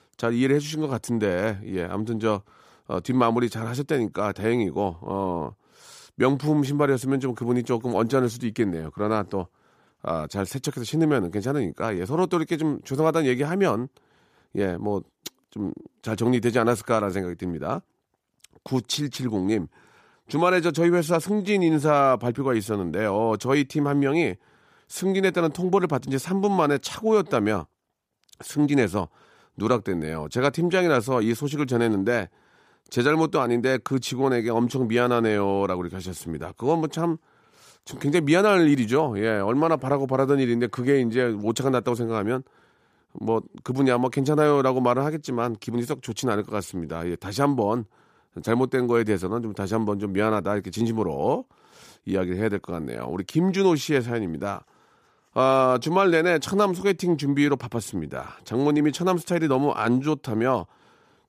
잘 이해를 해주신 것 같은데, 예, 아무튼 저어 뒷마무리 잘 하셨다니까 다행이고, 어 명품 신발이었으면 좀 그분이 조금 언짢을 수도 있겠네요. 그러나 또, 아잘 세척해서 신으면 괜찮으니까 예 서로 또 이렇게 좀 죄송하다는 얘기하면 예뭐좀잘 정리되지 않았을까라는 생각이 듭니다. 9770님 주말에 저 저희 회사 승진 인사 발표가 있었는데요. 저희 팀한 명이 승진했다는 통보를 받은 지 3분 만에 착고였다며 승진해서 누락됐네요. 제가 팀장이라서 이 소식을 전했는데 제 잘못도 아닌데 그 직원에게 엄청 미안하네요라고 이렇게 하셨습니다. 그건 뭐참 굉장히 미안한 일이죠. 예, 얼마나 바라고 바라던 일인데 그게 이제 오차가 났다고 생각하면 뭐 그분이 아마 뭐 괜찮아요라고 말을 하겠지만 기분이 썩 좋지는 않을 것 같습니다. 예, 다시 한번 잘못된 거에 대해서는 좀 다시 한번 좀 미안하다 이렇게 진심으로 이야기를 해야 될것 같네요. 우리 김준호 씨의 사연입니다. 아, 주말 내내 처남 소개팅 준비로 바빴습니다. 장모님이 처남 스타일이 너무 안 좋다며